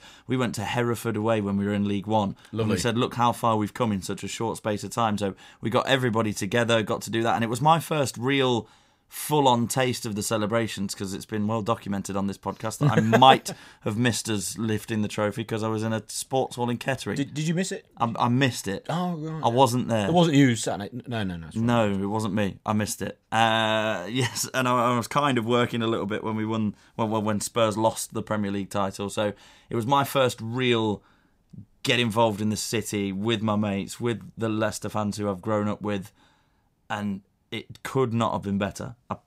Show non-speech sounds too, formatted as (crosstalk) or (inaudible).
We went to Hereford away when we were in League One. Lovely. And we said, look how far we've come in such a short space of time. So we got everybody together, got to do that. And it was my first real. Full on taste of the celebrations because it's been well documented on this podcast that I might (laughs) have missed us lifting the trophy because I was in a sports hall in Kettering. Did, did you miss it? I, I missed it. Oh, God, I yeah. wasn't there. It wasn't you, sat Saturday? Like, no, no, no. Right. No, it wasn't me. I missed it. Uh, yes, and I, I was kind of working a little bit when we won when when Spurs lost the Premier League title. So it was my first real get involved in the city with my mates with the Leicester fans who I've grown up with and. It could not have been better.